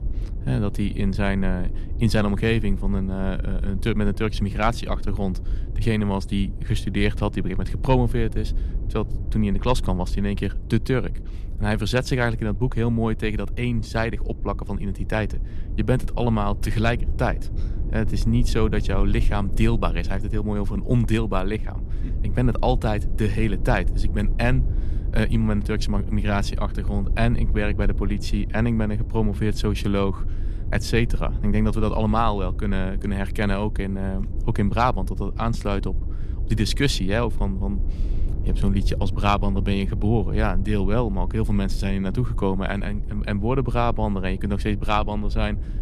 Dat hij in zijn, in zijn omgeving van een, een, met een Turkse migratieachtergrond, degene was die gestudeerd had, die op een gegeven moment gepromoveerd is. Terwijl toen hij in de klas kwam, was hij in één keer de Turk. En hij verzet zich eigenlijk in dat boek heel mooi tegen dat eenzijdig opplakken van identiteiten. Je bent het allemaal tegelijkertijd. Het is niet zo dat jouw lichaam deelbaar is. Hij heeft het heel mooi over een ondeelbaar lichaam. Ik ben het altijd de hele tijd. Dus ik ben en. Uh, iemand met een Turkse migratieachtergrond. en ik werk bij de politie. en ik ben een gepromoveerd socioloog, et cetera. En ik denk dat we dat allemaal wel kunnen, kunnen herkennen. Ook in, uh, ook in Brabant. dat dat aansluit op, op die discussie. Hè, van, van, je hebt zo'n liedje. als Brabander ben je geboren. Ja, een deel wel. maar ook heel veel mensen zijn hier naartoe gekomen. en, en, en worden Brabander. En je kunt nog steeds Brabander zijn.